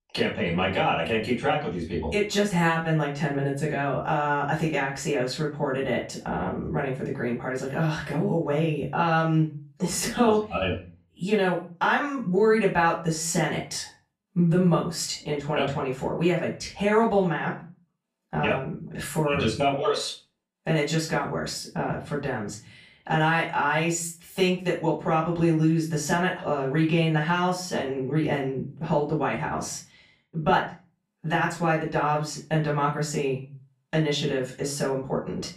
campaign my god i can't keep track of these people it just happened like 10 minutes ago uh, i think axios reported it um, running for the green party is like oh go away um, so you know i'm worried about the senate the most in 2024. Yeah. We have a terrible map um, yep. for- it just got worse. And it just got worse uh, for Dems. And I I think that we'll probably lose the Senate, uh, regain the House, and, re- and hold the White House. But that's why the Dobbs and Democracy Initiative is so important,